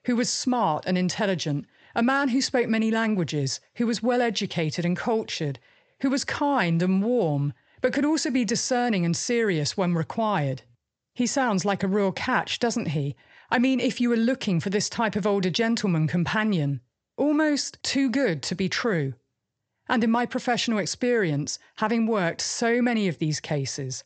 who was smart and intelligent, a man who spoke many languages, who was well educated and cultured, who was kind and warm. But could also be discerning and serious when required. He sounds like a real catch, doesn't he? I mean, if you were looking for this type of older gentleman companion. Almost too good to be true. And in my professional experience, having worked so many of these cases,